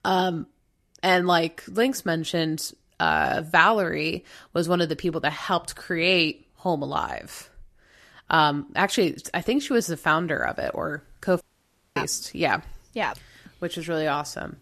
And like Lynx mentioned, uh, Valerie was one of the people that helped create Home Alive. Um, actually, I think she was the founder of it or co-founder least. Yeah. Yeah. Which is really awesome.